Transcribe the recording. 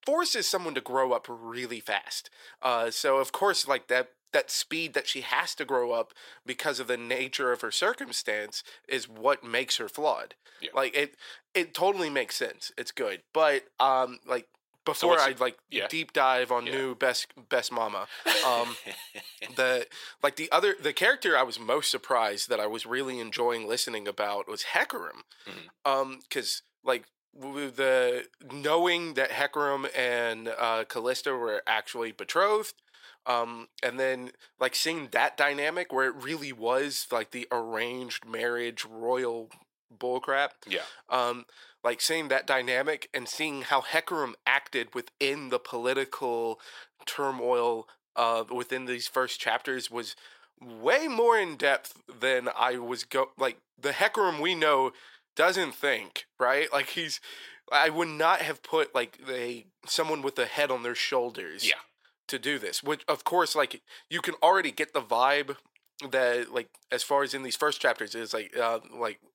forces someone to grow up really fast uh so of course like that that speed that she has to grow up because of the nature of her circumstance is what makes her flawed yeah. like it it totally makes sense it's good but um like before so I'd like yeah. deep dive on yeah. new best best mama. Um the like the other the character I was most surprised that I was really enjoying listening about was Hecarim. Mm-hmm. Um, cause like the knowing that Hecarim and uh, Callista were actually betrothed, um, and then like seeing that dynamic where it really was like the arranged marriage royal bullcrap. Yeah. Um like seeing that dynamic and seeing how Hecarim acted within the political turmoil uh, within these first chapters was way more in depth than I was. Go- like the Hecarim we know doesn't think right. Like he's, I would not have put like a someone with a head on their shoulders yeah. to do this, which of course, like you can already get the vibe that like, as far as in these first chapters is like, uh, like,